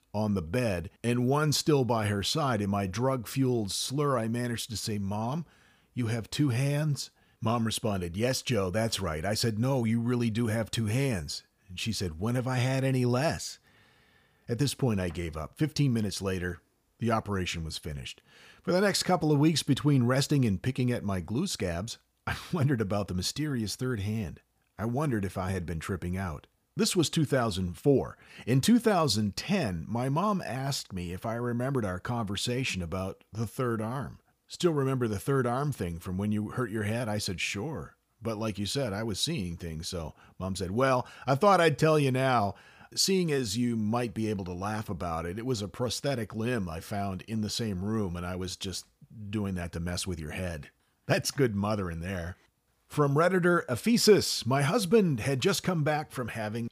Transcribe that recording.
on the bed and one still by her side. In my drug fueled slur, I managed to say, Mom, you have two hands? Mom responded, Yes, Joe, that's right. I said, No, you really do have two hands. And she said, When have I had any less? At this point, I gave up. Fifteen minutes later, the operation was finished. For the next couple of weeks, between resting and picking at my glue scabs, I wondered about the mysterious third hand. I wondered if I had been tripping out. This was 2004. In 2010, my mom asked me if I remembered our conversation about the third arm. Still remember the third arm thing from when you hurt your head? I said, sure. But like you said, I was seeing things, so mom said, well, I thought I'd tell you now. Seeing as you might be able to laugh about it, it was a prosthetic limb I found in the same room, and I was just doing that to mess with your head. That's good mother in there. From Redditor Ephesus, my husband had just come back from having